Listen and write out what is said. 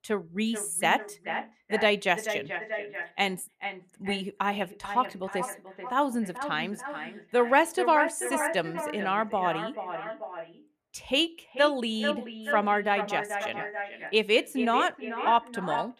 to reset the digestion. And we I have talked about this thousands of times. The rest of our systems in our body take the lead from our digestion. If it's not optimal,